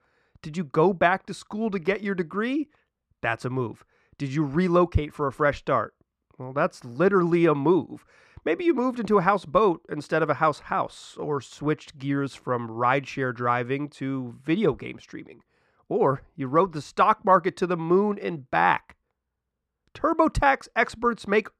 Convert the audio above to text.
Did you go back to school to get your degree? That's a move. Did you relocate for a fresh start? Well, that's literally a move. Maybe you moved into a houseboat instead of a house house, or switched gears from rideshare driving to video game streaming, or you rode the stock market to the moon and back. TurboTax experts make